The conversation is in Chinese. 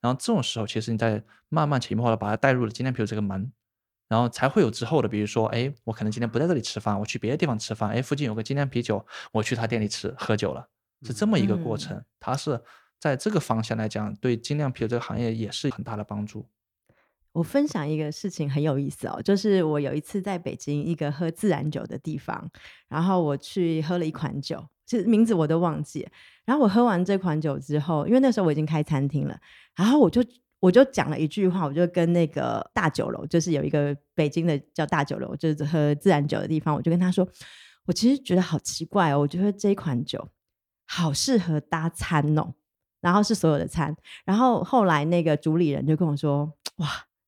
。然后这种时候，其实你在慢慢起，移默的把他带入了金亮啤酒这个门，然后才会有之后的，比如说，哎，我可能今天不在这里吃饭，我去别的地方吃饭，哎，附近有个金酿啤酒，我去他店里吃喝酒了，是这么一个过程。他是在这个方向来讲，对金酿啤酒这个行业也是很大的帮助。我分享一个事情很有意思哦，就是我有一次在北京一个喝自然酒的地方，然后我去喝了一款酒，其实名字我都忘记了。然后我喝完这款酒之后，因为那时候我已经开餐厅了，然后我就我就讲了一句话，我就跟那个大酒楼，就是有一个北京的叫大酒楼，就是喝自然酒的地方，我就跟他说，我其实觉得好奇怪哦，我觉得这一款酒好适合搭餐哦，然后是所有的餐。然后后来那个主理人就跟我说，哇。